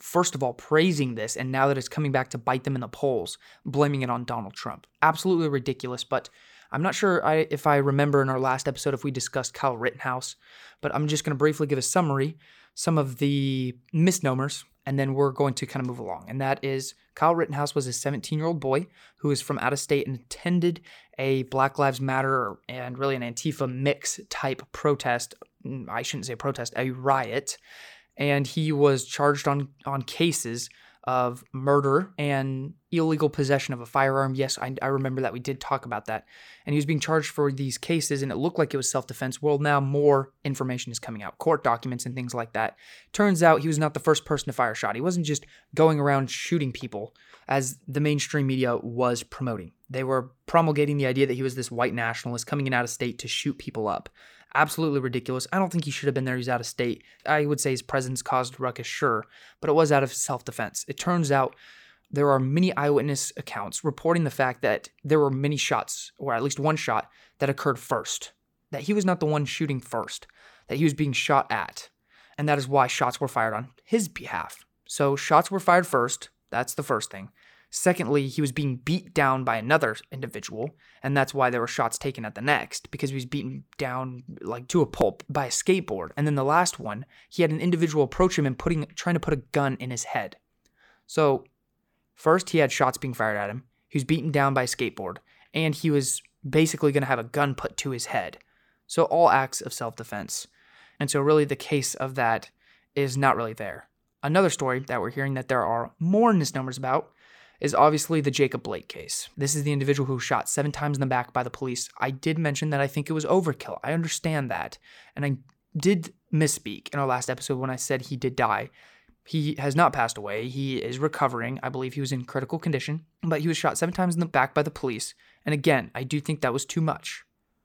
first of all praising this and now that it's coming back to bite them in the polls blaming it on donald trump absolutely ridiculous but i'm not sure I, if i remember in our last episode if we discussed kyle rittenhouse but i'm just going to briefly give a summary some of the misnomers and then we're going to kind of move along and that is kyle rittenhouse was a 17 year old boy who was from out of state and attended a black lives matter and really an antifa mix type protest i shouldn't say protest a riot and he was charged on, on cases of murder and illegal possession of a firearm. Yes, I, I remember that we did talk about that. And he was being charged for these cases and it looked like it was self-defense. Well, now more information is coming out, court documents and things like that. Turns out he was not the first person to fire a shot. He wasn't just going around shooting people, as the mainstream media was promoting. They were promulgating the idea that he was this white nationalist coming in out of state to shoot people up. Absolutely ridiculous. I don't think he should have been there. He's out of state. I would say his presence caused ruckus, sure, but it was out of self defense. It turns out there are many eyewitness accounts reporting the fact that there were many shots, or at least one shot, that occurred first. That he was not the one shooting first, that he was being shot at. And that is why shots were fired on his behalf. So shots were fired first. That's the first thing. Secondly, he was being beat down by another individual, and that's why there were shots taken at the next because he was beaten down like to a pulp by a skateboard. And then the last one, he had an individual approach him and putting, trying to put a gun in his head. So, first, he had shots being fired at him. He was beaten down by a skateboard, and he was basically going to have a gun put to his head. So, all acts of self defense. And so, really, the case of that is not really there. Another story that we're hearing that there are more misnomers about. Is obviously the Jacob Blake case. This is the individual who was shot seven times in the back by the police. I did mention that I think it was overkill. I understand that. And I did misspeak in our last episode when I said he did die. He has not passed away. He is recovering. I believe he was in critical condition. But he was shot seven times in the back by the police. And again, I do think that was too much.